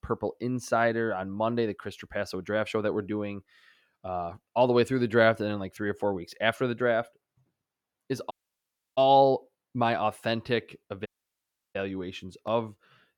Purple Insider, on Monday, the Chris Passo draft show that we're doing uh, all the way through the draft and then like three or four weeks after the draft is all my authentic evaluations of.